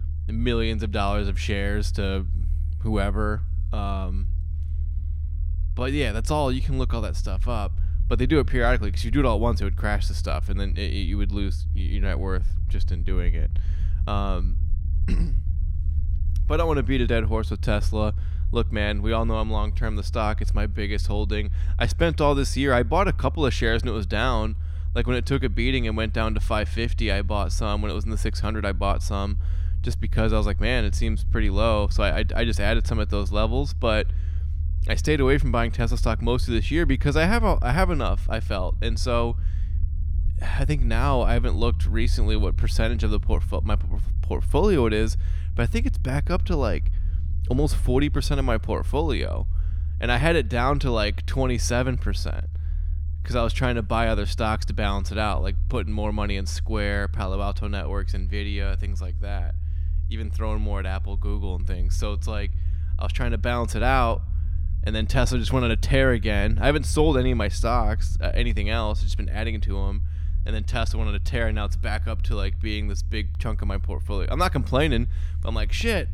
millions of dollars of shares to whoever. Um, but yeah, that's all. You can look all that stuff up. But they do it periodically because you do it all at once, it would crash the stuff and then it, it, you would lose your net worth just in doing it. Um, but I don't want to beat a dead horse with Tesla. Look, man, we all know I'm long term the stock. It's my biggest holding. I spent all this year, I bought a couple of shares and it was down. Like when it took a beating and went down to five fifty, I bought some. When it was in the six hundred, I bought some, just because I was like, man, it seems pretty low. So I, I I just added some at those levels. But I stayed away from buying Tesla stock most of this year because I have a, I have enough. I felt, and so I think now I haven't looked recently what percentage of the portfolio my portfolio it is, but I think it's back up to like almost forty percent of my portfolio, and I had it down to like twenty seven percent. Cause I was trying to buy other stocks to balance it out, like putting more money in Square, Palo Alto Networks, Nvidia, things like that. Even throwing more at Apple, Google, and things. So it's like I was trying to balance it out, and then Tesla just wanted to tear again. I haven't sold any of my stocks, uh, anything else. I've just been adding into them, and then Tesla wanted to tear, and now it's back up to like being this big chunk of my portfolio. I'm not complaining, but I'm like, shit,